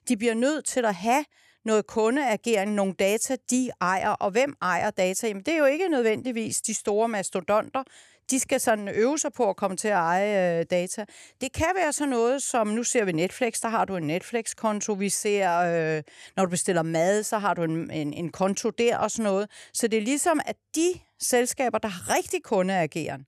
de bliver nødt til at have noget kundeagerende, nogle data, de ejer. Og hvem ejer data? Jamen, det er jo ikke nødvendigvis de store mastodonter. De skal sådan øve sig på at komme til at eje øh, data. Det kan være sådan noget som, nu ser vi Netflix, der har du en Netflix-konto. Vi ser, øh, når du bestiller mad, så har du en, en, en konto der og sådan noget. Så det er ligesom, at de selskaber, der har rigtig kundeagerende,